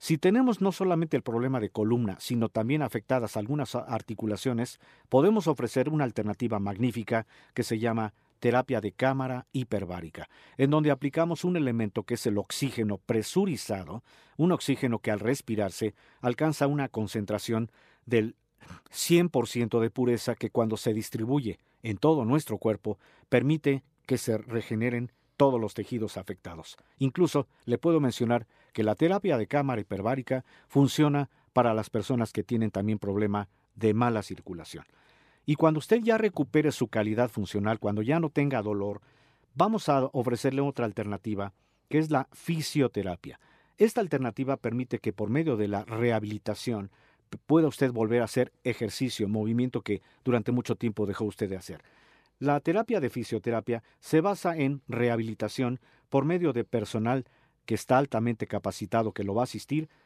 si tenemos no solamente el problema de columna, sino también afectadas algunas articulaciones, podemos ofrecer una alternativa magnífica que se llama terapia de cámara hiperbárica, en donde aplicamos un elemento que es el oxígeno presurizado, un oxígeno que al respirarse alcanza una concentración del 100% de pureza que cuando se distribuye en todo nuestro cuerpo permite que se regeneren todos los tejidos afectados. Incluso le puedo mencionar que la terapia de cámara hiperbárica funciona para las personas que tienen también problema de mala circulación. Y cuando usted ya recupere su calidad funcional, cuando ya no tenga dolor, vamos a ofrecerle otra alternativa, que es la fisioterapia. Esta alternativa permite que por medio de la rehabilitación pueda usted volver a hacer ejercicio, movimiento que durante mucho tiempo dejó usted de hacer. La terapia de fisioterapia se basa en rehabilitación por medio de personal que está altamente capacitado que lo va a asistir